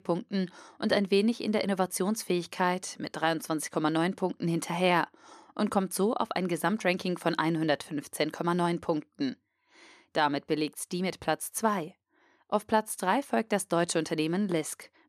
Punkten und ein wenig in der Innovationsfähigkeit mit 23,9 Punkten hinterher und kommt so auf ein Gesamtranking von 115,9 Punkten. Damit belegt Steam mit Platz 2. Auf Platz 3 folgt das deutsche Unternehmen Lisk